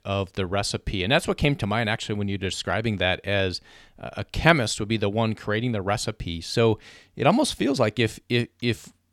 of the recipe. And that's what came to mind actually when you're describing that as a chemist would be the one creating the recipe. So it almost feels like if, if, if,